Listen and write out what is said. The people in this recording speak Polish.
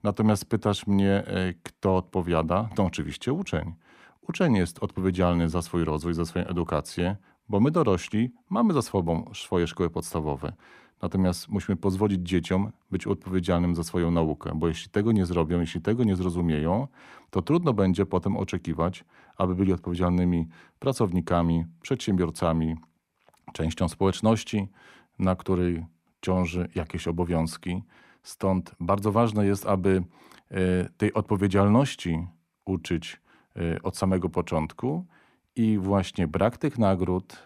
Natomiast pytasz mnie, kto odpowiada? To oczywiście uczeń. Uczeń jest odpowiedzialny za swój rozwój, za swoją edukację. Bo my dorośli mamy za sobą swoje szkoły podstawowe, natomiast musimy pozwolić dzieciom być odpowiedzialnym za swoją naukę, bo jeśli tego nie zrobią, jeśli tego nie zrozumieją, to trudno będzie potem oczekiwać, aby byli odpowiedzialnymi pracownikami, przedsiębiorcami, częścią społeczności, na której ciąży jakieś obowiązki. Stąd bardzo ważne jest, aby tej odpowiedzialności uczyć od samego początku. I właśnie brak tych nagród,